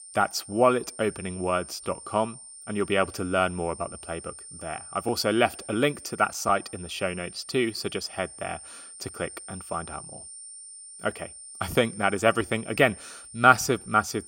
That's walletopeningwords.com, and you'll be able to learn more about the playbook there. I've also left a link to that site in the show notes too, so just head there to click and find out more. Okay. I think that is everything. Again, massive, massive